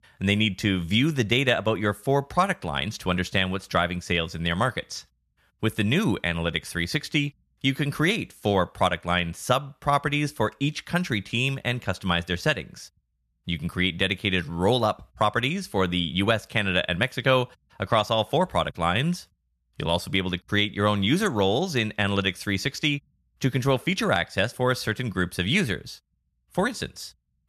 and they need to view the data about your four product lines to understand what's driving sales in their markets. With the new Analytics 360, you can create four product line sub properties for each country team and customize their settings. You can create dedicated roll up properties for the US, Canada, and Mexico across all four product lines. You'll also be able to create your own user roles in Analytics 360 to control feature access for certain groups of users. For instance,